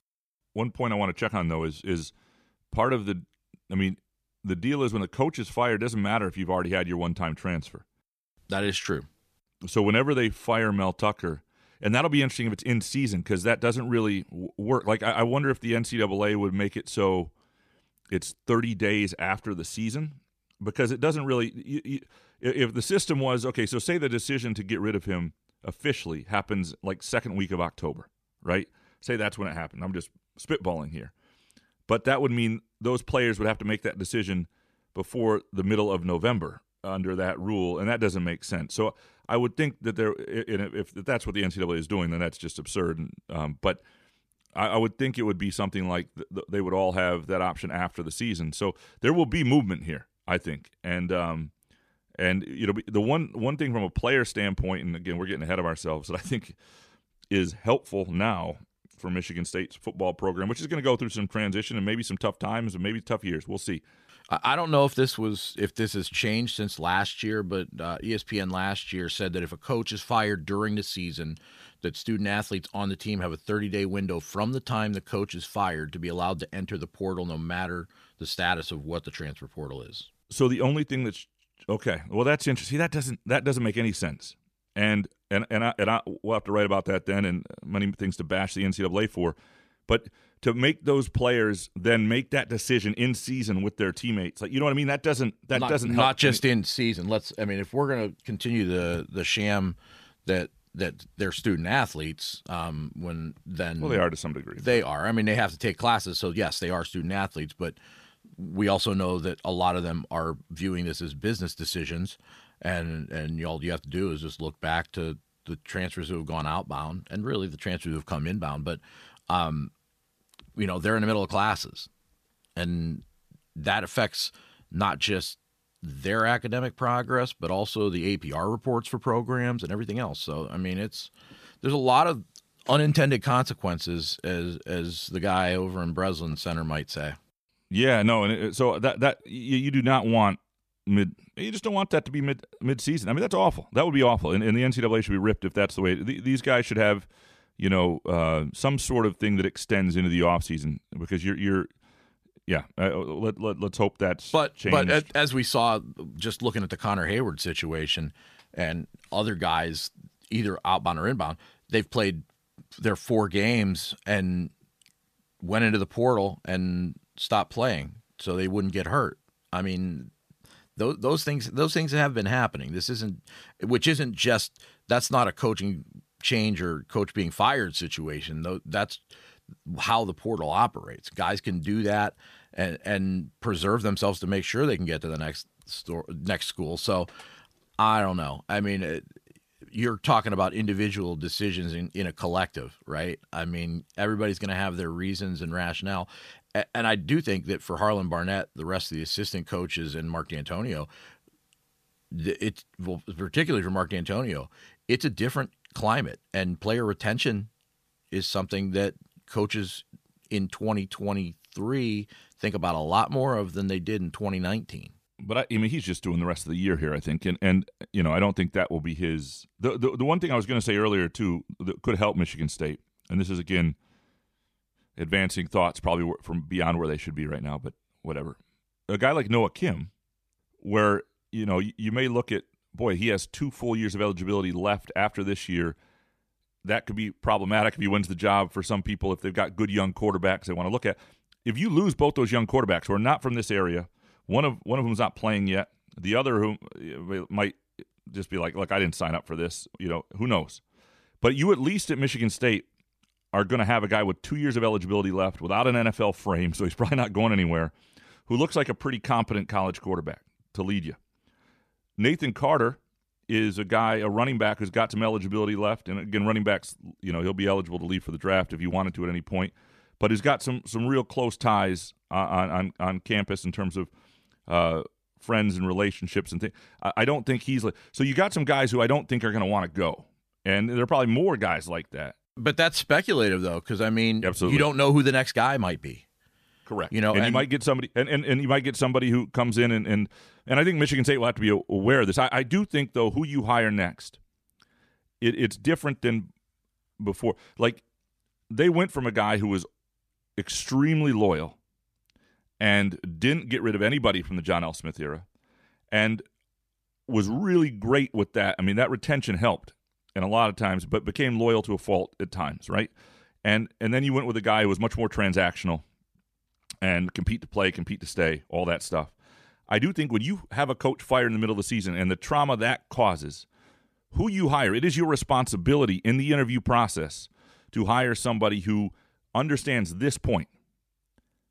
One point I want to check on, though, is is part of the, I mean, the deal is when the coach is fired, it doesn't matter if you've already had your one-time transfer. That is true. So whenever they fire Mel Tucker and that'll be interesting if it's in season because that doesn't really w- work like I-, I wonder if the ncaa would make it so it's 30 days after the season because it doesn't really you, you, if the system was okay so say the decision to get rid of him officially happens like second week of october right say that's when it happened i'm just spitballing here but that would mean those players would have to make that decision before the middle of november under that rule, and that doesn't make sense. So I would think that there, if that's what the NCAA is doing, then that's just absurd. Um, but I would think it would be something like they would all have that option after the season. So there will be movement here, I think, and um, and you know the one one thing from a player standpoint, and again, we're getting ahead of ourselves. That I think is helpful now. For Michigan State's football program, which is going to go through some transition and maybe some tough times and maybe tough years, we'll see. I don't know if this was if this has changed since last year, but uh, ESPN last year said that if a coach is fired during the season, that student athletes on the team have a 30-day window from the time the coach is fired to be allowed to enter the portal, no matter the status of what the transfer portal is. So the only thing that's okay. Well, that's interesting. That doesn't that doesn't make any sense. And, and and I and I will have to write about that then, and many things to bash the NCAA for, but to make those players then make that decision in season with their teammates, like you know what I mean? That doesn't that not, doesn't help not just any. in season. Let's I mean, if we're going to continue the the sham that that they're student athletes, um, when then well they are to some degree. They but. are. I mean, they have to take classes, so yes, they are student athletes. But we also know that a lot of them are viewing this as business decisions. And and all you have to do is just look back to the transfers who have gone outbound, and really the transfers who have come inbound. But, um, you know they're in the middle of classes, and that affects not just their academic progress, but also the APR reports for programs and everything else. So, I mean, it's there's a lot of unintended consequences, as as the guy over in Breslin Center might say. Yeah, no, and so that that you do not want. Mid, you just don't want that to be mid mid season. I mean, that's awful. That would be awful. And, and the NCAA should be ripped if that's the way. The, these guys should have, you know, uh, some sort of thing that extends into the off season because you're, you're yeah. Uh, let let us hope that's but changed. but as, as we saw, just looking at the Connor Hayward situation and other guys either outbound or inbound, they've played their four games and went into the portal and stopped playing so they wouldn't get hurt. I mean those things those things have been happening this isn't which isn't just that's not a coaching change or coach being fired situation that's how the portal operates guys can do that and and preserve themselves to make sure they can get to the next store next school so i don't know i mean it, you're talking about individual decisions in, in a collective, right? I mean, everybody's going to have their reasons and rationale. And I do think that for Harlan Barnett, the rest of the assistant coaches, and Mark D'Antonio, it's well, particularly for Mark D'Antonio, it's a different climate. And player retention is something that coaches in 2023 think about a lot more of than they did in 2019. But I, I mean, he's just doing the rest of the year here, I think. And, and you know, I don't think that will be his. The, the, the one thing I was going to say earlier, too, that could help Michigan State, and this is, again, advancing thoughts probably from beyond where they should be right now, but whatever. A guy like Noah Kim, where, you know, you, you may look at, boy, he has two full years of eligibility left after this year. That could be problematic if he wins the job for some people if they've got good young quarterbacks they want to look at. If you lose both those young quarterbacks who are not from this area, one of one of whom is not playing yet. The other who uh, might just be like, "Look, I didn't sign up for this." You know, who knows? But you at least at Michigan State are going to have a guy with two years of eligibility left without an NFL frame, so he's probably not going anywhere. Who looks like a pretty competent college quarterback to lead you? Nathan Carter is a guy, a running back who's got some eligibility left, and again, running backs, you know, he'll be eligible to leave for the draft if you wanted to at any point. But he's got some some real close ties uh, on, on on campus in terms of. Uh, friends and relationships and things I, I don't think he's like so you got some guys who i don't think are going to want to go and there are probably more guys like that but that's speculative though because i mean Absolutely. you don't know who the next guy might be correct you know and, and you might get somebody and, and, and you might get somebody who comes in and, and, and i think michigan state will have to be aware of this i, I do think though who you hire next it, it's different than before like they went from a guy who was extremely loyal and didn't get rid of anybody from the john l smith era and was really great with that i mean that retention helped in a lot of times but became loyal to a fault at times right and and then you went with a guy who was much more transactional and compete to play compete to stay all that stuff i do think when you have a coach fired in the middle of the season and the trauma that causes who you hire it is your responsibility in the interview process to hire somebody who understands this point